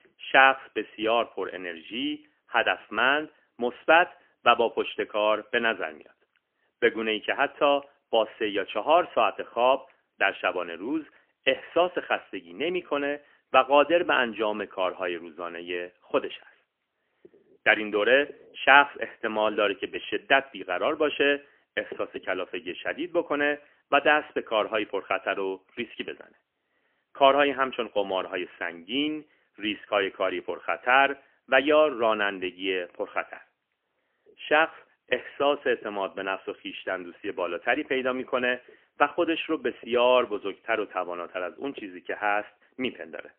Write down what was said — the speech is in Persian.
شخص بسیار پر انرژی، هدفمند، مثبت و با پشت کار به نظر میاد. به گونه ای که حتی با سه یا چهار ساعت خواب در شبانه روز احساس خستگی نمیکنه و قادر به انجام کارهای روزانه خودش است. در این دوره شخص احتمال داره که به شدت بیقرار باشه احساس کلافگی شدید بکنه و دست به کارهای پرخطر و ریسکی بزنه کارهای همچون قمارهای سنگین ریسکهای کاری پرخطر و یا رانندگی پرخطر شخص احساس اعتماد به نفس و خویشتن بالاتری پیدا میکنه و خودش رو بسیار بزرگتر و تواناتر از اون چیزی که هست میپنداره